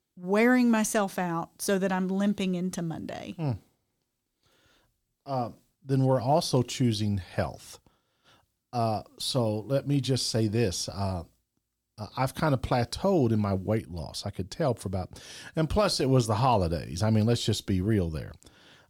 wearing myself out so that I'm limping into Monday. Mm. Uh, then we're also choosing health. Uh, so let me just say this, uh, I've kind of plateaued in my weight loss. I could tell for about and plus it was the holidays. I mean, let's just be real there.